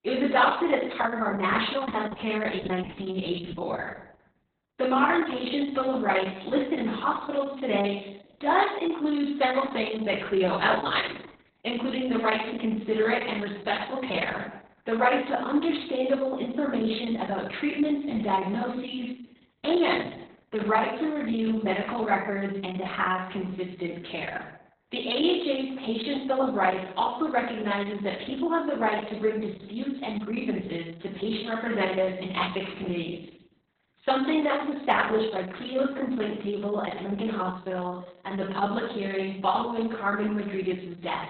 It was adopted as part of our national health care in 1984. The modern Patients' Bill of Rights listed in hospitals today does include several things that Clio outlined, including the right to considerate and respectful care, the right to understandable information about treatments and diagnoses, and the right to review medical records and to have consistent care. The AHA's Patients' Bill of Rights also recognizes that people have the right to bring disputes and grievances to patient representatives and ethics committees, something that was established by Cleo's complaint table at Lincoln Hospital and the public hearing following Carmen Rodriguez's